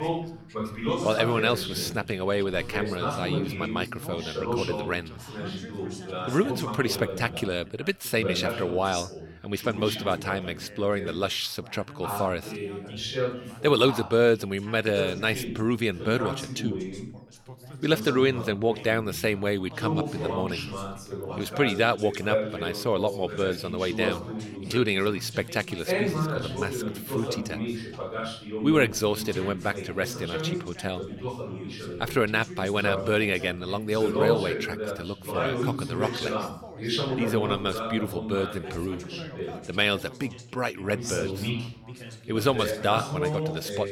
While everyone else was snapping away with their cameras, I used my microphone and recorded the wrens. The ruins were pretty spectacular, but a bit sameish after a while. And we spent most of our time exploring the lush subtropical forest. There were loads of birds, and we met a nice Peruvian birdwatcher, too. We left the ruins and walked down the same way we'd come up in the morning. It was pretty dark walking up, and I saw a lot more birds on the way down, including a really spectacular species called a masked fruit eater. We were exhausted and went back to rest in our cheap hotel. After a nap, I went out birding again along the old railway tracks to look for a cock of the rock lick. These are one of the most beautiful birds in Peru. The males are big bright red birds. It was almost dark when I got to the spot